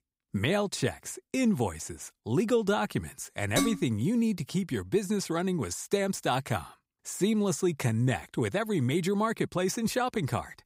Mail checks, invoices, legal documents, and everything you need to keep your business running with Stamps.com seamlessly connect with every major marketplace and shopping cart.